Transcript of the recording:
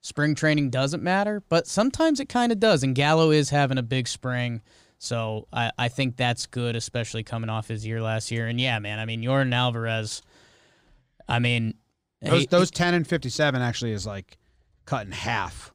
spring training doesn't matter, but sometimes it kind of does. And Gallo is having a big spring. So I, I think that's good, especially coming off his year last year. And yeah, man, I mean, Jordan Alvarez I mean those he, those ten and fifty seven actually is like cut in half